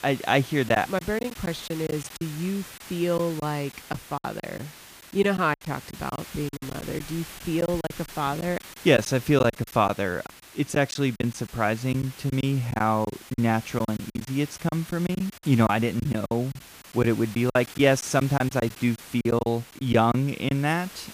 i i hear that my burning question is do you feel like a father you know how i talked about being a mother do you feel like a father yes i feel like a father it's actually been surprising to me how natural and easy it's come for me you know i didn't know what it would be like. Yes, sometimes I do feel young in that